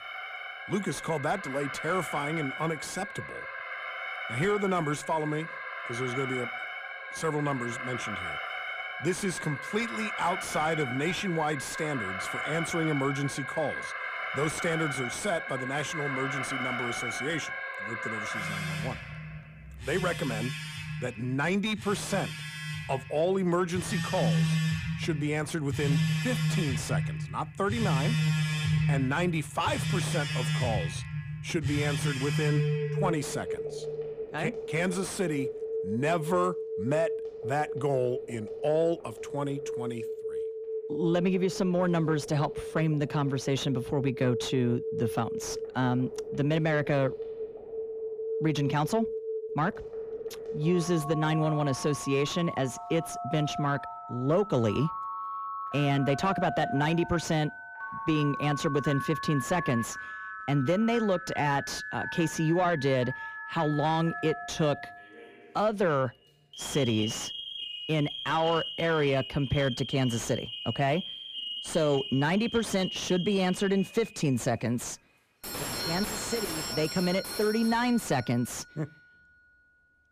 Lucas called that delay terrifying and unacceptable. Now, here are the numbers. Follow me, because there's going to be a, several numbers mentioned here. This is completely outside of nationwide standards for answering emergency calls. Those standards are set by the National Emergency Number Association, the group that oversees 911. They recommend that 90% of all emergency calls should be answered within 15 seconds not 39 and 95% of calls should be answered within 20 seconds okay. K- kansas city never met that goal in all of 2023 let me give you some more numbers to help frame the conversation before we go to the phones um, the mid-america region council mark uses the 911 association as its benchmark locally and they talk about that 90% being answered within 15 seconds and then they looked at uh, KCUR did how long it took other cities in our area compared to Kansas City okay so 90% should be answered in 15 seconds in Kansas City they come in at 39 seconds